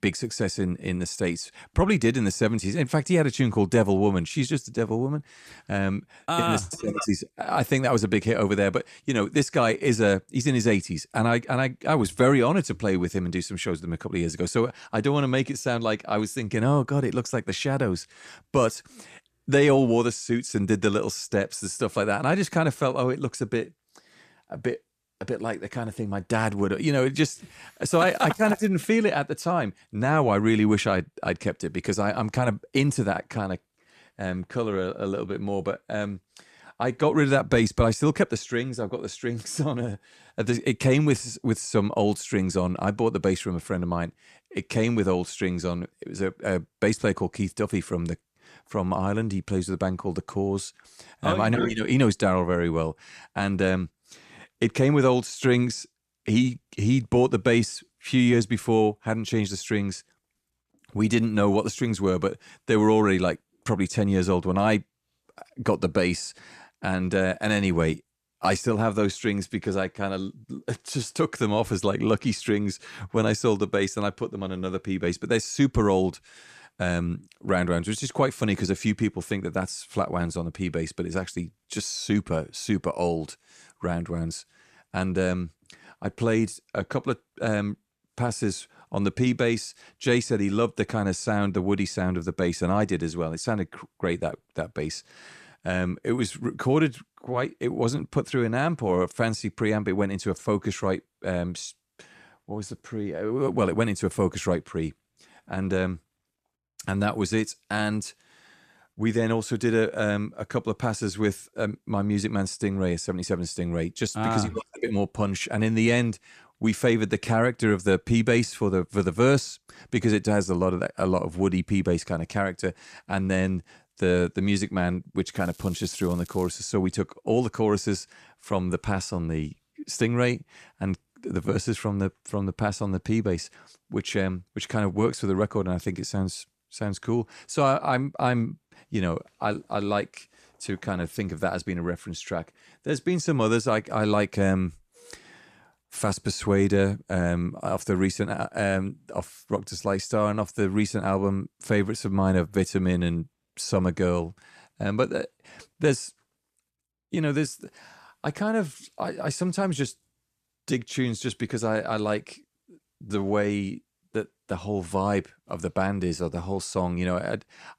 big success in in the states. Probably did in the seventies. In fact, he had a tune called "Devil Woman." She's just a devil woman. Um, ah. in the 70s, I think that was a big hit over there. But you know, this guy is a he's in his eighties, and I and I, I was very honored to play with him and do some shows with him a couple of years ago. So I don't want to make it sound like I was thinking, oh God, it looks like the shadows, but they all wore the suits and did the little steps and stuff like that, and I just kind of felt, oh, it looks a bit a bit. A bit like the kind of thing my dad would, you know. It just so I, I kind of didn't feel it at the time. Now I really wish I'd, I'd kept it because I, I'm kind of into that kind of, um, color a, a little bit more. But um, I got rid of that bass, but I still kept the strings. I've got the strings on. A, a th- it came with with some old strings on. I bought the bass from a friend of mine. It came with old strings on. It was a, a bass player called Keith Duffy from the, from Ireland. He plays with a band called The Cause. Oh, um, he I know. You know. He knows Daryl very well, and um. It came with old strings. He he bought the bass a few years before, hadn't changed the strings. We didn't know what the strings were, but they were already like probably 10 years old when I got the bass. And uh, and anyway, I still have those strings because I kind of just took them off as like lucky strings when I sold the bass and I put them on another P bass. But they're super old um, round rounds, which is quite funny because a few people think that that's flat wounds on a P bass, but it's actually just super, super old round rounds, and um, I played a couple of um, passes on the P bass Jay said he loved the kind of sound the woody sound of the bass and I did as well it sounded great that that bass Um it was recorded quite it wasn't put through an amp or a fancy preamp it went into a focus right um, what was the pre well it went into a focus right pre and um, and that was it and we then also did a, um, a couple of passes with um, my music man Stingray, a seventy seven Stingray, just because ah. he got a bit more punch. And in the end, we favoured the character of the P bass for the for the verse because it has a lot of that, a lot of woody P bass kind of character. And then the, the music man, which kind of punches through on the choruses. So we took all the choruses from the pass on the Stingray and the verses from the from the pass on the P bass, which um, which kind of works for the record. And I think it sounds sounds cool. So I, I'm I'm you know, I I like to kind of think of that as being a reference track. There's been some others. I I like um, Fast Persuader um, off the recent um, off Rock to Slight Star and off the recent album. Favorites of mine are Vitamin and Summer Girl, um, but there's you know there's I kind of I, I sometimes just dig tunes just because I, I like the way the whole vibe of the band is or the whole song you know i, I